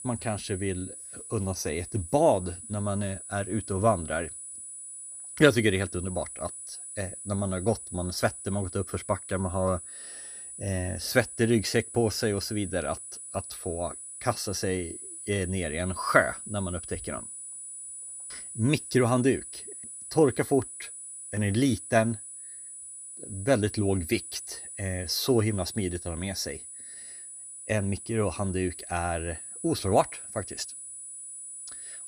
man kanske vill unna sig ett bad när man är ute och vandrar. Jag tycker det är helt underbart att när man har gått, man sätter, man har gått uppförsbackar, man har svettig ryggsäck på sig och så vidare, att, att få kassa sig är ner i en sjö när man upptäcker den. Mikrohandduk! Torkar fort, den är liten, väldigt låg vikt, så himla smidigt att ha med sig. En mikrohandduk är oslagbart faktiskt.